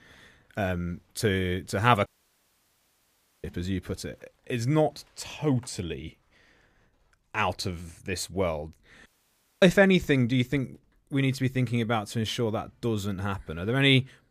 to to have a dictatorship, as you put it, is not totally out of this world. if anything, do you think we need to be thinking about to ensure that doesn't happen? Are there any?